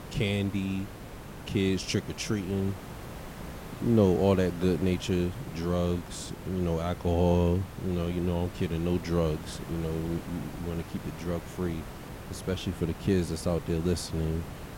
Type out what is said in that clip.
candy kids trick or treating you know all that good nature drugs you know alcohol you know you know I'm kidding no drugs you know we, we want to keep it drug free especially for the kids that's out there listening